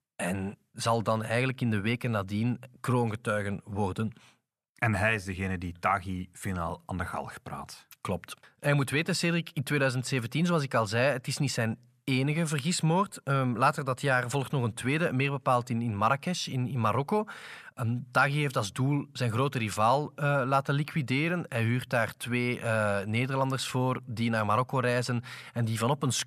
en zal dan eigenlijk in de weken nadien kroongetuigen worden. En hij is degene die Tagi finaal aan de Galg praat. Klopt. Hij moet weten, Cedric, in 2017, zoals ik al zei, het is niet zijn enige vergismoord. Later dat jaar volgt nog een tweede, meer bepaald in Marrakesh, in Marokko. Dagi heeft als doel zijn grote rivaal laten liquideren. Hij huurt daar twee Nederlanders voor, die naar Marokko reizen en die vanop een